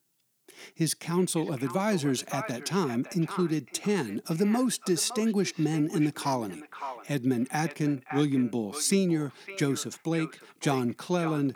his council of advisers at that time included ten of the most distinguished men in the colony: edmund atkin, william bull, sr., joseph blake, john Cleland,